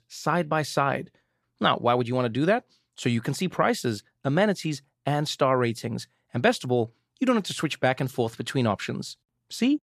side by side. Now, why would you want to do that? So you can see prices, amenities, and star ratings. And best of all, you don't have to switch back and forth between options. See?